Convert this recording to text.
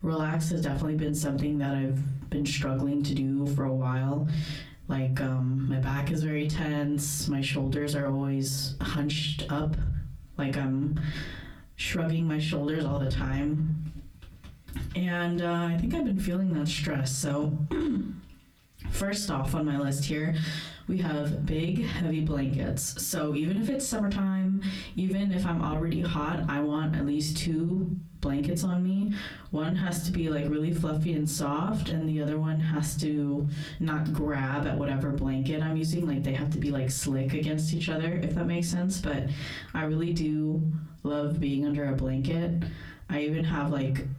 Relax has definitely been something that I've been struggling to do for a while. Like, um, my back is very tense. My shoulders are always hunched up. Like, I'm shrugging my shoulders all the time. And uh, I think I've been feeling that stress. So, first off on my list here, we have big, heavy blankets. So, even if it's summertime, even if I'm already hot, I want at least two blankets on me one has to be like really fluffy and soft and the other one has to not grab at whatever blanket i'm using like they have to be like slick against each other if that makes sense but i really do love being under a blanket i even have like